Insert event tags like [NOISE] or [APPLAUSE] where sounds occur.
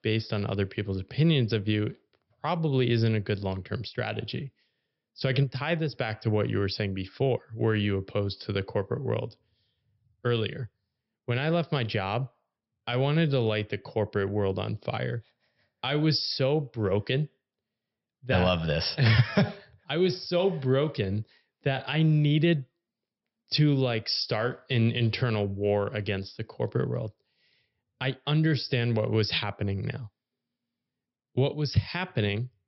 based on other people's opinions of you probably isn't a good long-term strategy. So I can tie this back to what you were saying before. Were you opposed to the corporate world earlier? When I left my job, I wanted to light the corporate world on fire. I was so broken. That- I love this. [LAUGHS] [LAUGHS] I was so broken that I needed to like start an internal war against the corporate world, I understand what was happening now. What was happening